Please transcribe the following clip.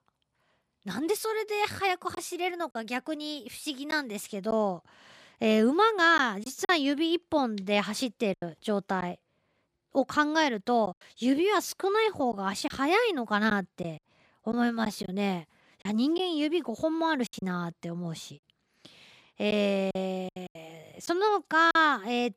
。なんでそれで速く走れるのか逆に不思議なんですけど、えー、馬が実は指1本で走ってる状態を考えると指は少なないいい方が足早いのかなって思いますよね人間指5本もあるしなって思うし。えー、その他え